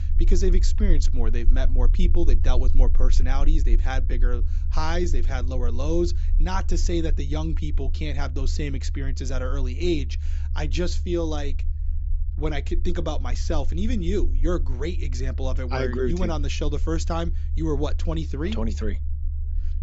because they've experienced more. They've met more people, they've dealt with more personalities, they've had bigger highs, they've had lower lows. Not to say that the young people can't have those same experiences at an early age. I just feel like when I could think about myself and even you, you're a great example of it. Where I agree you went you. on the show the first time, you were what, twenty three? Twenty three.